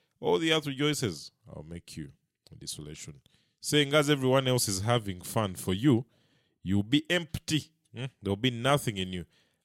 all the earth rejoices, I'll make you a desolation, saying, as everyone else is having fun for you, you'll be empty, there'll be nothing in you.